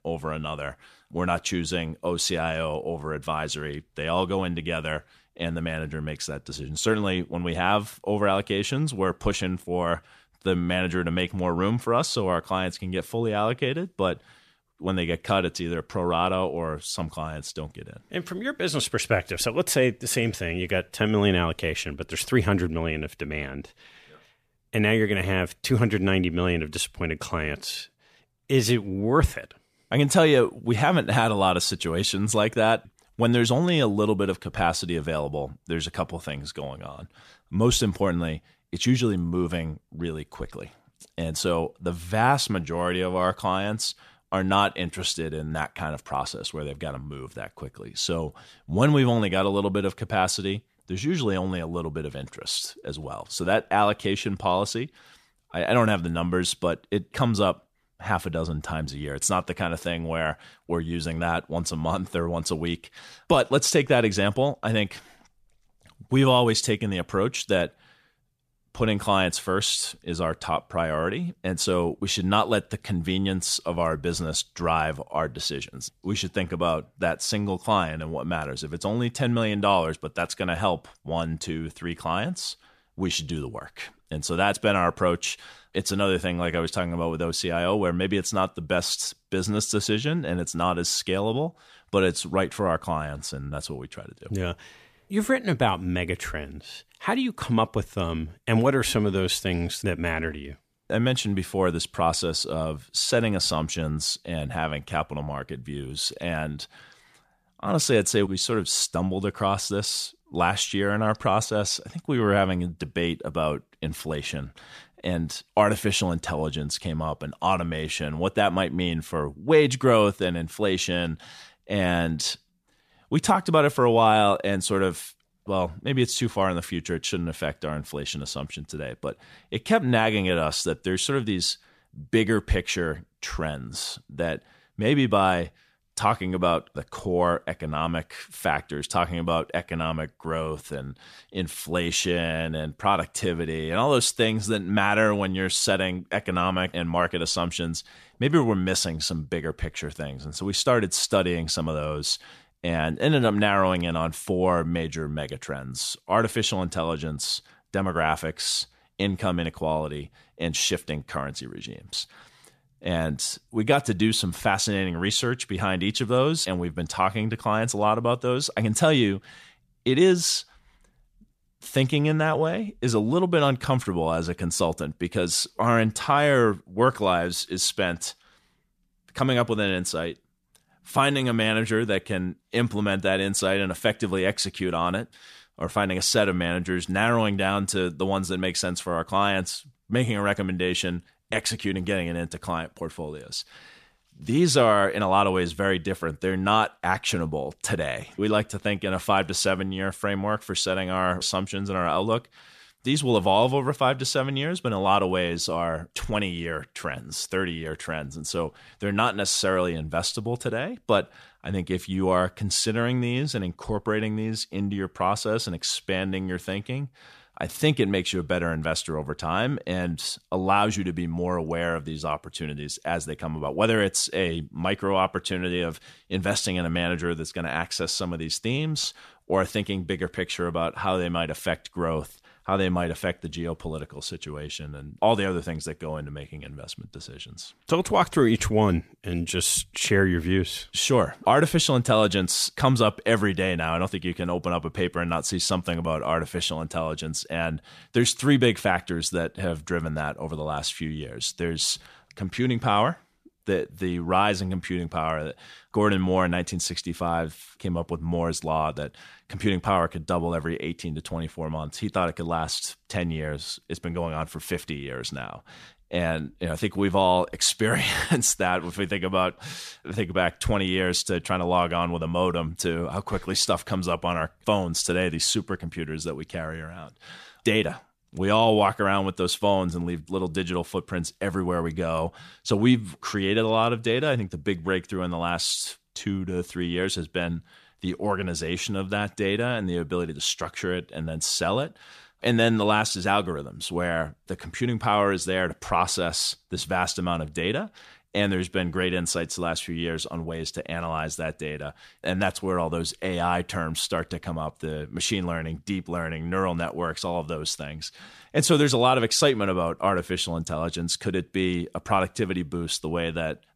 over another we're not choosing ocio over advisory they all go in together and the manager makes that decision certainly when we have over allocations we're pushing for the manager to make more room for us so our clients can get fully allocated but when they get cut, it's either a pro rata or some clients don't get in. And from your business perspective, so let's say the same thing, you got 10 million allocation, but there's 300 million of demand. Yeah. And now you're going to have 290 million of disappointed clients. Is it worth it? I can tell you, we haven't had a lot of situations like that. When there's only a little bit of capacity available, there's a couple things going on. Most importantly, it's usually moving really quickly. And so the vast majority of our clients, are not interested in that kind of process where they've got to move that quickly. So, when we've only got a little bit of capacity, there's usually only a little bit of interest as well. So, that allocation policy, I don't have the numbers, but it comes up half a dozen times a year. It's not the kind of thing where we're using that once a month or once a week. But let's take that example. I think we've always taken the approach that putting clients first is our top priority and so we should not let the convenience of our business drive our decisions we should think about that single client and what matters if it's only 10 million dollars but that's going to help one two three clients we should do the work and so that's been our approach it's another thing like i was talking about with OCIO where maybe it's not the best business decision and it's not as scalable but it's right for our clients and that's what we try to do yeah You've written about megatrends. How do you come up with them? And what are some of those things that matter to you? I mentioned before this process of setting assumptions and having capital market views. And honestly, I'd say we sort of stumbled across this last year in our process. I think we were having a debate about inflation and artificial intelligence came up and automation, what that might mean for wage growth and inflation. And we talked about it for a while and sort of, well, maybe it's too far in the future. It shouldn't affect our inflation assumption today. But it kept nagging at us that there's sort of these bigger picture trends that maybe by talking about the core economic factors, talking about economic growth and inflation and productivity and all those things that matter when you're setting economic and market assumptions, maybe we're missing some bigger picture things. And so we started studying some of those and ended up narrowing in on four major megatrends artificial intelligence demographics income inequality and shifting currency regimes and we got to do some fascinating research behind each of those and we've been talking to clients a lot about those i can tell you it is thinking in that way is a little bit uncomfortable as a consultant because our entire work lives is spent coming up with an insight Finding a manager that can implement that insight and effectively execute on it, or finding a set of managers, narrowing down to the ones that make sense for our clients, making a recommendation, executing, getting it into client portfolios. These are, in a lot of ways, very different. They're not actionable today. We like to think in a five to seven year framework for setting our assumptions and our outlook. These will evolve over five to seven years, but in a lot of ways are 20 year trends, 30 year trends. And so they're not necessarily investable today. But I think if you are considering these and incorporating these into your process and expanding your thinking, I think it makes you a better investor over time and allows you to be more aware of these opportunities as they come about. Whether it's a micro opportunity of investing in a manager that's going to access some of these themes or thinking bigger picture about how they might affect growth. How they might affect the geopolitical situation and all the other things that go into making investment decisions. So let's walk through each one and just share your views. Sure. Artificial intelligence comes up every day now. I don't think you can open up a paper and not see something about artificial intelligence. And there's three big factors that have driven that over the last few years there's computing power that the rise in computing power that gordon moore in 1965 came up with moore's law that computing power could double every 18 to 24 months he thought it could last 10 years it's been going on for 50 years now and you know, i think we've all experienced that if we think about if we think back 20 years to trying to log on with a modem to how quickly stuff comes up on our phones today these supercomputers that we carry around data we all walk around with those phones and leave little digital footprints everywhere we go. So, we've created a lot of data. I think the big breakthrough in the last two to three years has been the organization of that data and the ability to structure it and then sell it. And then, the last is algorithms, where the computing power is there to process this vast amount of data. And there's been great insights the last few years on ways to analyze that data. And that's where all those AI terms start to come up the machine learning, deep learning, neural networks, all of those things. And so there's a lot of excitement about artificial intelligence. Could it be a productivity boost the way that